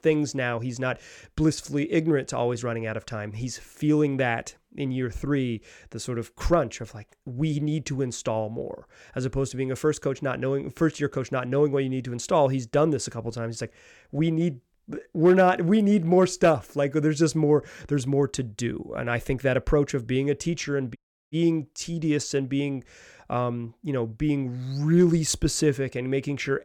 things now he's not blissfully ignorant to always running out of time he's feeling that in year 3 the sort of crunch of like we need to install more as opposed to being a first coach not knowing first year coach not knowing what you need to install he's done this a couple of times he's like we need we're not we need more stuff like there's just more there's more to do and i think that approach of being a teacher and being being tedious and being um, you know being really specific and making sure